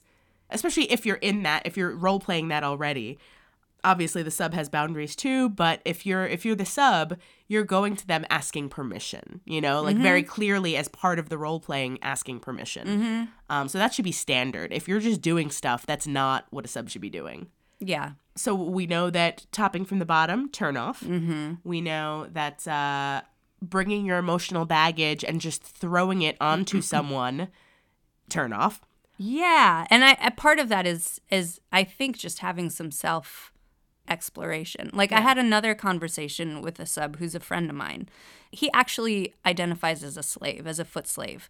especially if you're in that if you're role playing that already obviously the sub has boundaries too but if you're if you're the sub you're going to them asking permission you know like mm-hmm. very clearly as part of the role playing asking permission mm-hmm. um, so that should be standard if you're just doing stuff that's not what a sub should be doing yeah so we know that topping from the bottom, turn off. Mm-hmm. We know that uh, bringing your emotional baggage and just throwing it onto someone, turn off. Yeah, and I, a part of that is is I think just having some self exploration. Like yeah. I had another conversation with a sub who's a friend of mine. He actually identifies as a slave, as a foot slave.